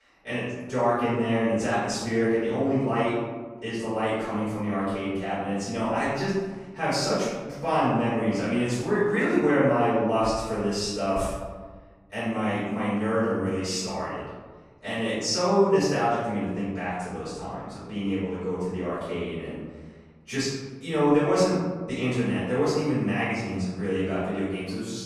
and it's dark in there and it's atmospheric and the only light is the light coming from the arcade cabinets you know i just have such fond memories i mean it's re- really where my lust for this stuff and my, my nerdom really started and it's so nostalgic for me to think back to those times of being able to go to the arcade and just you know there wasn't the internet there wasn't even magazines really about video games it was just